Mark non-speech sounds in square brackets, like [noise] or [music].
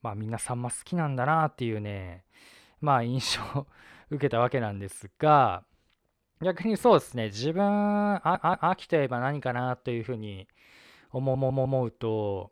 まあさんも好きなんだなっていうねまあ印象 [laughs] 受けたわけなんですが逆にそうですね自分飽きといえば何かなというふうに思うと